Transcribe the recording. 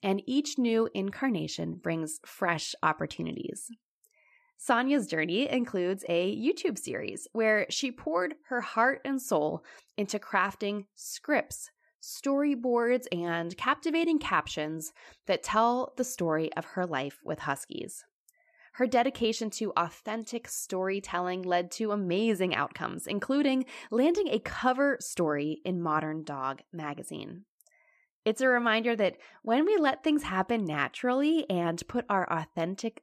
and each new incarnation brings fresh opportunities. Sonia's journey includes a YouTube series where she poured her heart and soul into crafting scripts. Storyboards and captivating captions that tell the story of her life with Huskies. Her dedication to authentic storytelling led to amazing outcomes, including landing a cover story in Modern Dog magazine. It's a reminder that when we let things happen naturally and put our authentic